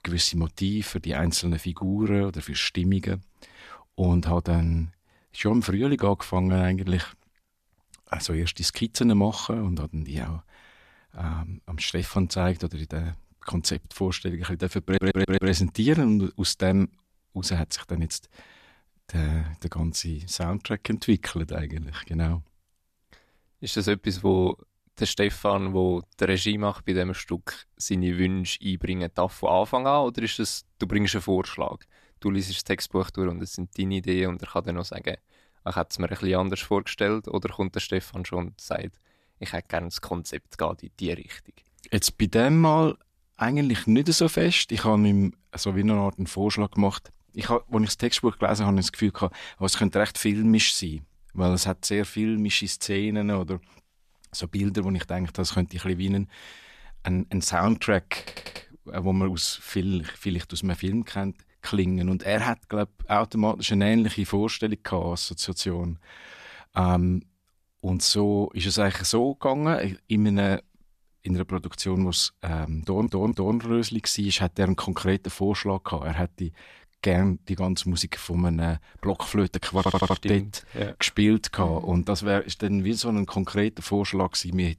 gewisse Motive für die einzelnen Figuren oder für Stimmige und habe dann schon im Frühling angefangen eigentlich also erst die Skizzen machen und habe die auch ähm, am Stefan gezeigt oder in der Konzeptvorstellung ein bisschen dafür präsentieren und aus dem hat sich dann jetzt der, der ganze Soundtrack entwickelt, eigentlich, genau. Ist das etwas, wo der Stefan, wo der Regie macht, bei dem Stück seine Wünsche einbringen, darf von Anfang an, oder ist das du bringst einen Vorschlag? Du liest das Textbuch durch und es sind deine Ideen, und er kann dann noch sagen, ich hätte es mir ein bisschen anders vorgestellt? Oder kommt der Stefan schon und sagt, ich hätte gerne das Konzept gerade in die Richtung? Jetzt bei dem mal eigentlich nicht so fest. Ich habe ihm so also wie eine Art einen Vorschlag gemacht. Ich habe, als ich das Textbuch gelesen habe, habe ich das Gefühl, es könnte recht filmisch sein, weil es hat sehr filmische Szenen oder so Bilder, wo ich denke, das könnte ein bisschen wie ein, ein, ein Soundtrack, den man aus, vielleicht, vielleicht aus einem Film kennt, klingen. Und er hat glaub, automatisch eine ähnliche Vorstellung Assoziation. Ähm, und so ist es eigentlich so gegangen, in einer, in einer Produktion, wo es, ähm, Dornrösli war, hat er einen konkreten Vorschlag gehabt. Er hätte gern die ganze Musik von einem Blockflötenquartett Stimmt, ja. gespielt ja. Und das wäre dann wie so ein konkreter Vorschlag. Wir